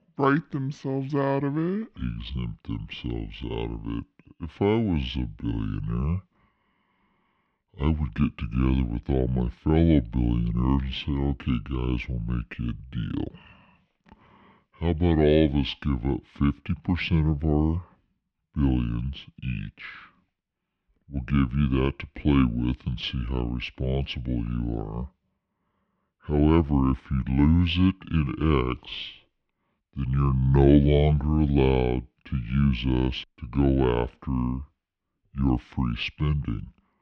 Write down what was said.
write themselves out of it. Exempt themselves out of it. If I was a billionaire, I would get together with all my fellow billionaires and say, Okay, guys, we'll make you a deal. How about all of us give up fifty percent of our billions each? We'll give you that to play with and see how responsible you are. However, if you lose it in X, then you're no longer allowed to use us to go after your free spending